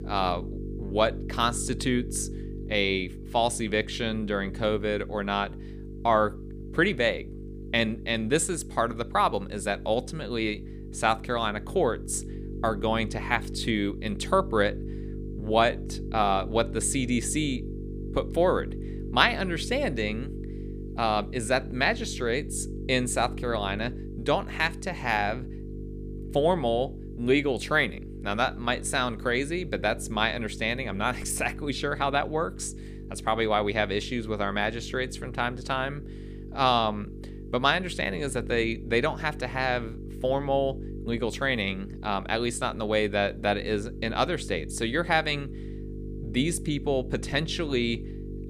uh, what constitutes a false eviction during COVID or not, are pretty vague. And and this is part of the problem is that ultimately South Carolina courts are going to have to interpret what uh, what the CDC put forward. My understanding. Uh, is that magistrates in South Carolina don't have to have formal legal training. Now, that might sound crazy, but that's my understanding. I'm not exactly sure how that works. That's probably why we have issues with our magistrates from time to time. Um, but my understanding is that they they don't have to have formal legal training, um, at least not in the way that it that is in other states. So you're having these people potentially.